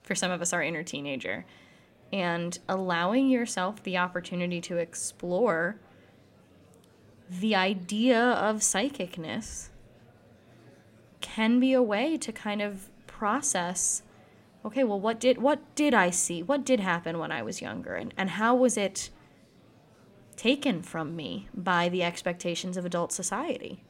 for some of us our inner teenager and allowing yourself the opportunity to explore. The idea of psychicness can be a way to kind of process, okay, well, what did what did I see? What did happen when I was younger? and, and how was it taken from me by the expectations of adult society?